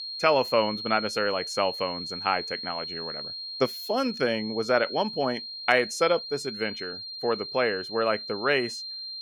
telephones, but not necessarily like cell phones and high technology or whatever. The fun thing was that at one point I had set up this adventure for the players, where like the race